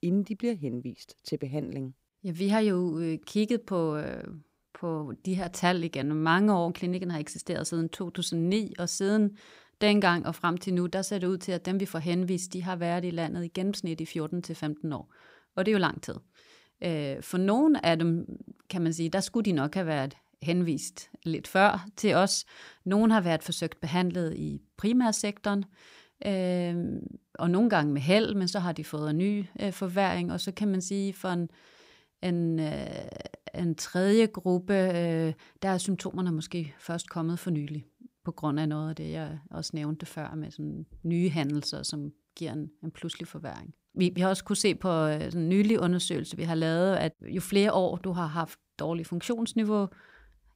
inden de bliver henvist til behandling. Ja, vi har jo kigget på på de her tal igen. Mange år klinikken har eksisteret siden 2009, og siden dengang og frem til nu, der ser det ud til, at dem vi får henvist, de har været i landet i gennemsnit i 14-15 år. Og det er jo lang tid. For nogle af dem, kan man sige, der skulle de nok have været henvist lidt før til os. Nogle har været forsøgt behandlet i primærsektoren, og nogle gange med held, men så har de fået en ny forværing, og så kan man sige, for en. en en tredje gruppe, der er symptomerne måske først kommet for nylig, på grund af noget af det, jeg også nævnte før med sådan nye handelser, som giver en pludselig forværing. Vi har også kunne se på en nylig undersøgelse, vi har lavet, at jo flere år, du har haft dårlig funktionsniveau,